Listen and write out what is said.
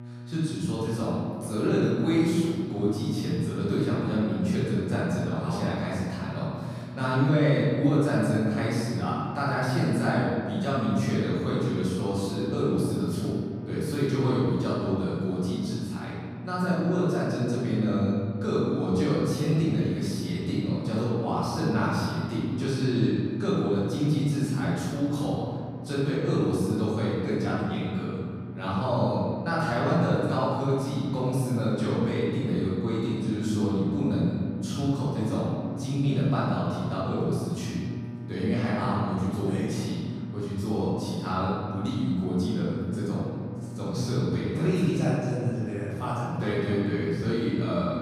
是指说这种责任的归属、国际谴责的对象比较明确的这个战争啊。我们先来开始谈哦。那因为乌俄战争开始啊，大家现在比较明确的会觉得说是俄罗斯的错，对，所以就会有比较多的国际制裁。那在乌俄战争这边呢？各国就有签订的一个协定哦，叫做《瓦森纳协定》，就是各国的经济制裁出口、啊、针对俄罗斯都会更加的严格。然后，那台湾的高科技公司呢，就有被定的一个规定，就是说你不能出口这种精密的半导体到俄罗斯去，对，因为害怕他们会去做武器，会去做其他不利于国际的这种。这种设备不利于战争的这个发展的，对对对，所以呃